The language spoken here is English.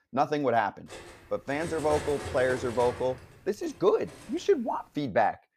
nothing would happen. But fans are vocal, players are vocal. This is good. You should want feedback